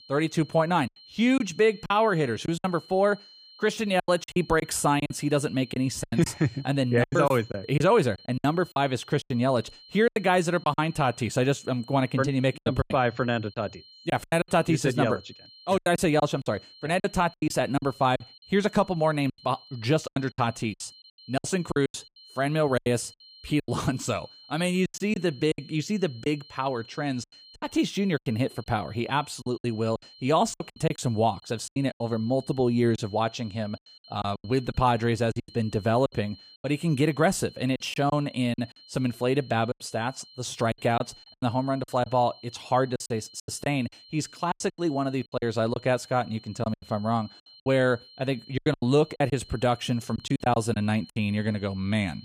point nine. Huge big power hitters. Who's number four? Christian Yelich, he breaks science. He doesn't make any sense. And then yeah, he's f- always there. He's always there. And number five is Christian Yelich. Here are the guys that are behind Tatis. I just I'm going to continue For, making the point. Number five, Fernando Tatis. Yeah, Fernando Tatis you is said number. Again. Oh, did I say Yelich? I'm sorry. Fernando Tatis at number five. Here's a couple more names just under Tatis: Nelson Cruz, Mil Reyes, Pete Alonso. I mean, you see the big. You see the big power trends. Tatis Jr. can hit for power. He absolutely will. He also can take some walks. I've seen it over multiple years of watching him uh, with the Padres as he's been developing. But he can get aggressive, and it's shown in some inflated Babbitt stats: the strikeouts and the home run to fly ball. It's hard to say sustain. He's classically one of these players I look at, Scott, and you can tell me if I'm wrong. Where I think you're going to look at his production from 2019, you're going to go, man.